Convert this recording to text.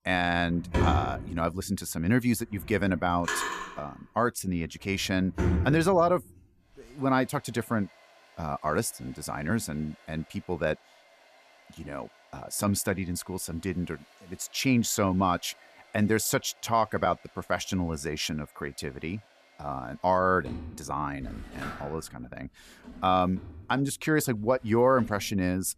and uh, you know i've listened to some interviews that you've given about um, arts and the education and there's a lot of when i talk to different uh, artists and designers and and people that you know uh, some studied in school some didn't or and it's changed so much and there's such talk about the professionalization of creativity uh, and art and design and and all those kind of thing. Um, I'm just curious, like, what your impression is